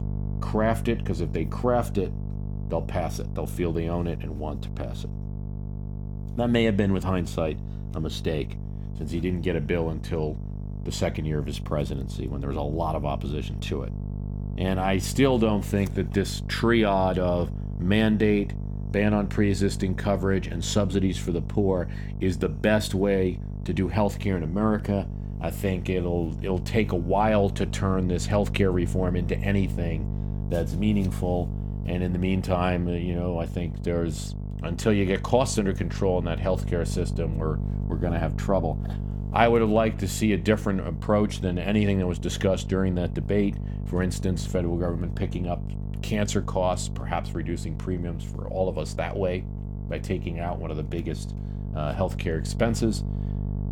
craft it because if they craft it they'll pass it they'll feel they own it and want to pass it that may have been with hindsight a mistake since he didn't get a bill until the second year of his presidency when there was a lot of opposition to it and i still don't think that this triad of mandate Ban on pre existing coverage and subsidies for the poor is the best way to do health care in America. I think it'll it'll take a while to turn this health care reform into anything that's meaningful. And in the meantime, you know, I think there's until you get costs under control in that health care system, we're, we're going to have trouble. I would have liked to see a different approach than anything that was discussed during that debate. For instance, the federal government picking up cancer costs, perhaps reducing premiums for all of us that way by taking out one of the biggest uh, health care expenses,